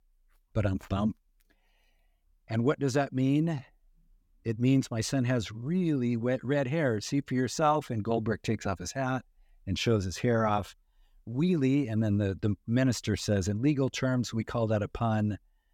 but I'm thump. And what does that mean? It means my son has really wet red hair. See for yourself. And Goldbrick takes off his hat and shows his hair off, wheelie. And then the the minister says, in legal terms, we call that a pun.